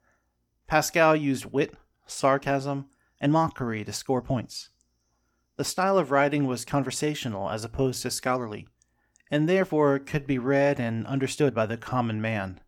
Pascal used wit, sarcasm, and mockery to score points. The style of writing was conversational as opposed to scholarly, and therefore could be read and understood by the common man.